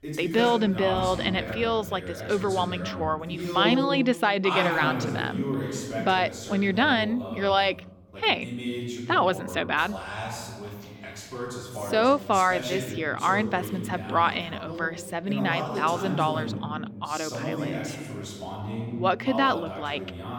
They build and build, and it feels like this overwhelming chore when you finally decide to get around to them. But when you're done, you're like, hey, that wasn't so bad. So far this year, our investments have brought in over $79,000 on autopilot. What could that look like